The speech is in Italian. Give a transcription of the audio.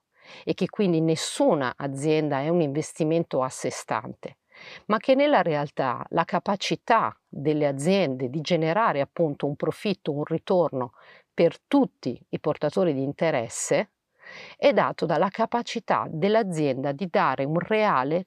e che quindi nessuna azienda è un investimento a sé stante ma che nella realtà la capacità delle aziende di generare appunto un profitto, un ritorno per tutti i portatori di interesse è dato dalla capacità dell'azienda di dare un reale